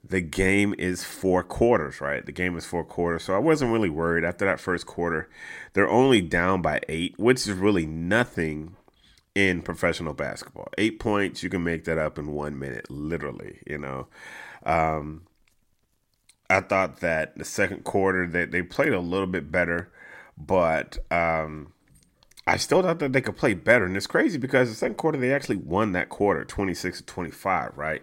the game is four quarters, right? The game is four quarters. So I wasn't really worried. After that first quarter, they're only down by eight, which is really nothing in professional basketball. Eight points, you can make that up in one minute, literally, you know? Um, I thought that the second quarter that they, they played a little bit better, but um, I still thought that they could play better. And it's crazy because the second quarter they actually won that quarter, twenty six to twenty five.